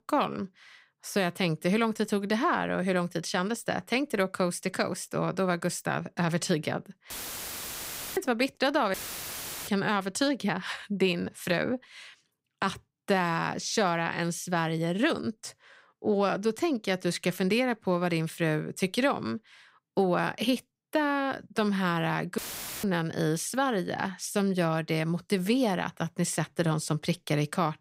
Så jag tänkte, hur lång tid tog det här och hur lång tid kändes det? Jag tänkte då coast to coast och då var Gustav övertygad. inte vara bittra, David, kan övertyga din fru att äh, köra en Sverige runt. Och då tänker jag att du ska fundera på vad din fru tycker om och hitta de här guldkonen i Sverige som gör det motiverat att ni sätter dem som prickar i